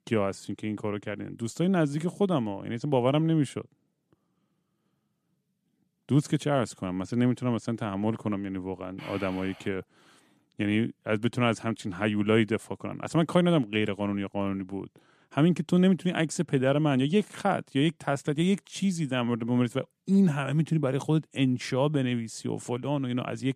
کیا هستین که این کارو کردین دوستای نزدیک خودم ها یعنی اصلا باورم نمیشد دوست که چه ارز کنم مثلا نمیتونم مثلا تحمل کنم یعنی واقعا آدمایی که یعنی از بتونن از همچین هیولایی دفاع کنم اصلا من کاری ندارم غیر قانونی قانونی بود همین که تو نمیتونی عکس پدر من یا یک خط یا یک تسلط یا یک چیزی در مورد بمرید و این همه میتونی برای خود انشا بنویسی و فلان و اینو از